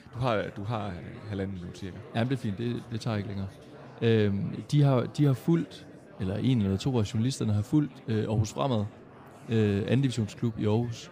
Du har halvanden nu cirka. Ja, det er fint, det, det tager ikke længere. Øh, de har de har fulgt, eller en eller to af journalisterne har fulgt øh, Aarhus Fremad, øh, anden divisionsklub i Aarhus,